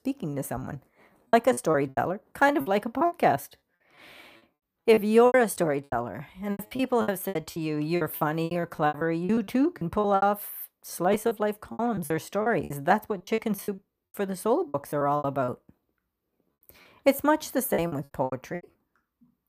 to someone, like a storyteller, kind of like a podcast. If you're a storyteller, and if people have said to you you're funny or clever, you too can pull off slice of life columns or stories. That's what chicken soup for the soul books are all about. It's much the same with poetry.